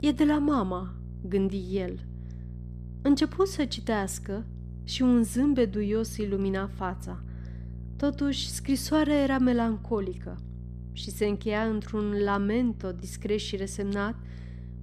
E de la mama, gândi el. Începu să citească și un zâmbet duios ilumina fața. Totuși, scrisoarea era melancolică și se încheia într-un lamento discret și resemnat,